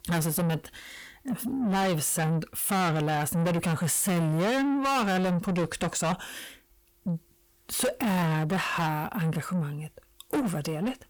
alltså som ett livesänd föreläsning där du kanske säljer en vara eller en produkt också, så är det här engagemanget ovärdeligt.